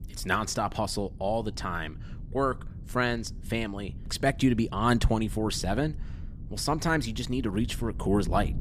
It's nonstop hustle all the time. Work, friends, family expect you to be on 24 7. Well, sometimes you just need to reach for a Coors Light